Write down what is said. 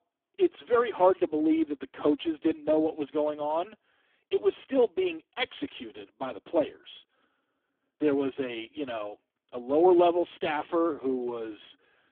it's very hard to believe that the coaches didn't know what was going on, it was still being executed by the players. There was a you know, a lower level staffer who was